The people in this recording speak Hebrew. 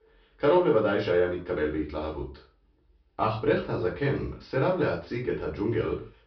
קרוב לוודאי שהיה מתקבל בהתלהבות. אך ברכט הזקן סירב להציג את הג'ונגל